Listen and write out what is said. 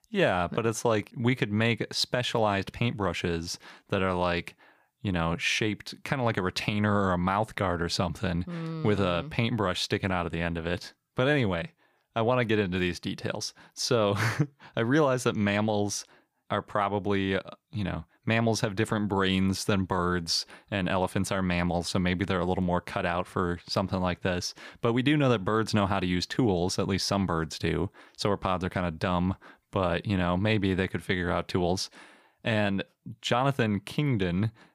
Yeah, but it's like we could make specialized paintbrushes that are like. You know, shaped kind of like a retainer or a mouth guard or something mm. with a paintbrush sticking out of the end of it. But anyway, I want to get into these details. So I realize that mammals are probably, uh, you know, mammals have different brains than birds and elephants are mammals. So maybe they're a little more cut out for something like this. But we do know that birds know how to use tools, at least some birds do. So pods are kind of dumb, but, you know, maybe they could figure out tools. And Jonathan Kingdon